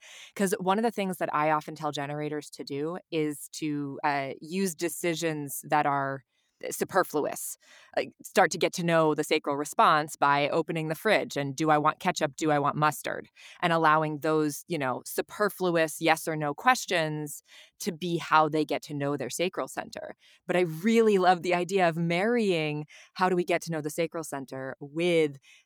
one of the things that I often tell generators to do is to uh, use decisions that are. Superfluous, I start to get to know the sacral response by opening the fridge and do I want ketchup, do I want mustard? And allowing those, you know, superfluous yes or no questions to be how they get to know their sacral center. But I really love the idea of marrying how do we get to know the sacral center with